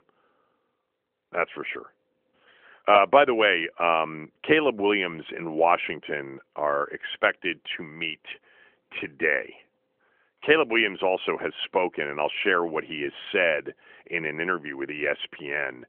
That's for sure. Uh, by the way, um, Caleb Williams in Washington are expected to meet today. Caleb Williams also has spoken, and I'll share what he has said in an interview with ESPN